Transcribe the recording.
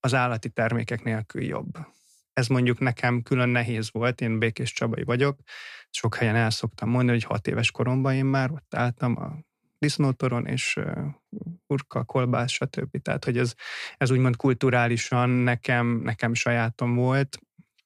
az állati termékek nélkül jobb. Ez mondjuk nekem külön nehéz volt, én békés csabai vagyok, sok helyen el szoktam mondani, hogy hat éves koromban én már ott álltam a disznótoron, és uh, urka, kolbász, stb. Tehát, hogy ez, ez úgymond kulturálisan nekem, nekem sajátom volt.